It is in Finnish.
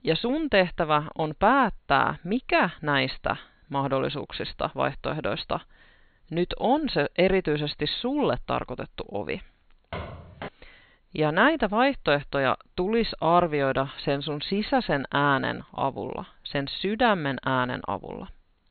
Ja sun tehtävä on päättää, mikä näistä mahdollisuuksista, vaihtoehdoista, nyt on se erityisesti sulle tarkoitettu ovi. Ja näitä vaihtoehtoja tulisi arvioida sen sun sisäisen äänen avulla, sen sydämen äänen avulla.